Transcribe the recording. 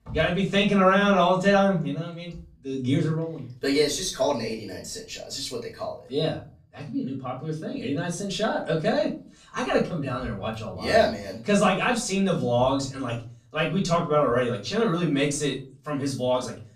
You gotta be thinking around all the time, you know what I mean? The gears are rolling. But yeah, it's just called an 89 cent shot. It's just what they call it. Yeah. That could be a new popular thing. 89 cent shot. Okay. I gotta come down there and watch all live. Yeah, man. Cause like I've seen the vlogs and like like we talked about already, like Chandler really makes it from his vlogs, like